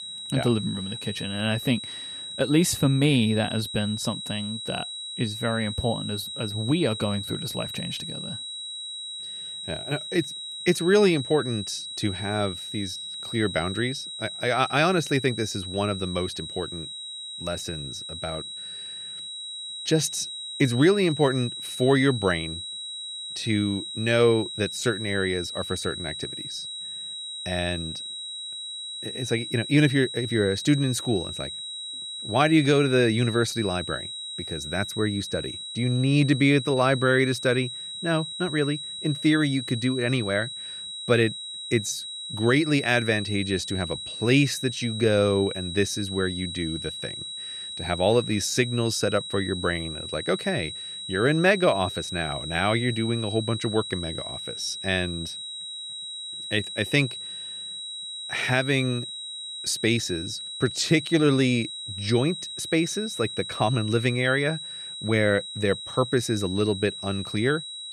Like yeah. the living room and the kitchen. And I think, at least for me, that has been something that is very important as, as we are going through this life change together. Yeah. It's it's really important to have these clear boundaries. I, I I honestly think this is one of the most important lessons about just it's really important for your brain to know that certain areas are for certain activities. And it's like you know, even if you're if you're a student in school, it's like, why do you go to the university library? Because that's where you study. Do you need to be at the library to study? No, not really. In theory, you could do it anywhere, but it it's greatly advantageous to have a place that you go, and this is where you do the thing. To have all of these signals set up for your brain, it's like, okay, you're in Mega Office now. Now you're doing a whole bunch of work in Mega Office, and I, th- I think having spaces particularly joint spaces like the common living area where their purpose is a little bit unclear